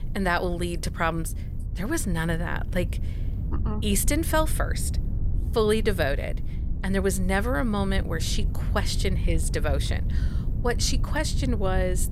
and that will lead to problems. There was none of that. Like Mm-mm. Easton fell first, fully devoted. And there was never a moment where she questioned his devotion. What she questioned was